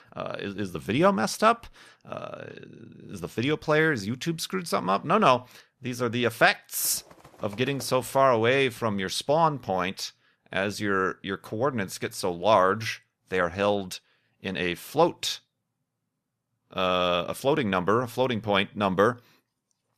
Uh, is, is the video messed up? Uh, is the video player, is YouTube screwed something up? No, no. These are the effects of getting so far away from your spawn point as your, your coordinates get so large they are held in a float, uh, a floating number, a floating point number,